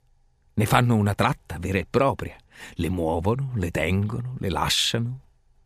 ne fanno una tratta vera e propria. Le muovono, le tengono, le lasciano.